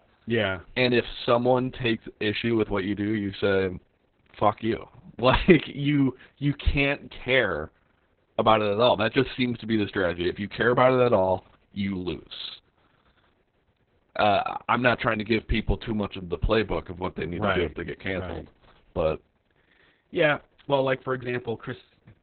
Yeah. And if someone takes issue with what you do, you say, "Fuck you." Like you, you can't care about it at all. That just seems to be the strategy. If you care about it at all, you lose. Uh, I'm not trying to give people too much of the playbook of what they need right. to do if they get canceled. Right. But yeah well like for example chris